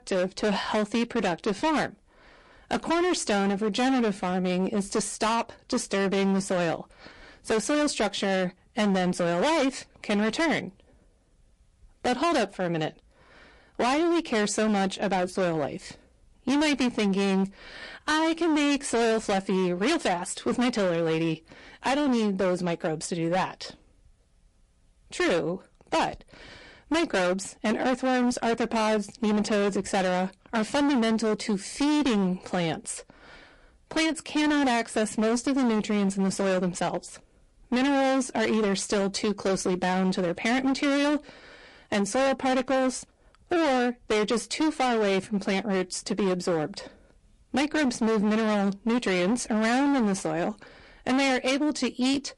to a healthy, productive farm. A cornerstone of regenerative farming is to stop disturbing the soil, so soil structure and then soil life can return. But hold up for a minute. Why do we care so much about soil life? You might be thinking, I can make soil fluffy real fast with my tiller lady. I don't need those microbes to do that. True, but microbes and earthworms, arthropods, nematodes, etc., are fundamental to feeding plants. Plants cannot access most of the nutrients in the soil themselves. Minerals are either still too closely bound to their parent material and soil particles, or they're just too far away from plant roots to be absorbed. Microbes move mineral nutrients around in the soil. And they are able to eat,